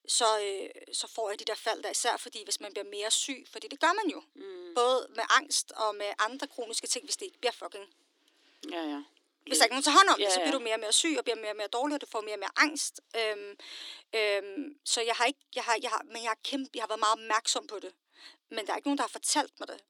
Så, øh, så får jeg de der fald der især fordi, hvis man bliver mere syg, for det gør man jo, mm. både med angst og med andre kroniske ting, hvis det ikke bliver fucking... Ja, ja. Hvis jeg ikke nogen tager hånd om ja, det, så ja. bliver du mere og mere syg, og bliver mere og mere dårlig, og du får mere og mere angst. Øh, så jeg har ikke, jeg har, jeg har, men jeg har, kæmpe, jeg har været meget opmærksom på det. Men der er ikke nogen, der har fortalt mig det.